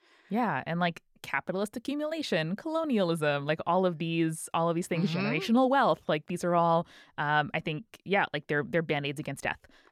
yeah, and like. Capitalist accumulation, colonialism, like all of these, all of these things, mm-hmm. generational wealth, like these are all. Um, I think, yeah, like they're they're band aids against death,